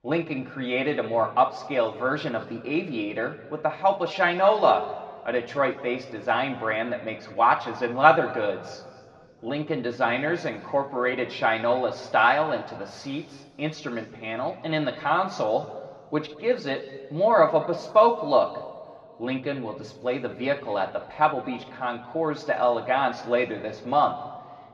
Lincoln created a more upscale version of the Aviator with the help of Shinola, a Detroit-based design brand that makes watches and leather goods. Lincoln designers incorporated Shinola's style into the seats, instrument panel, and in the console, which gives it more of a bespoke look. Lincoln will display the vehicle at the Pebble Beach Concours d'Elegance later this month.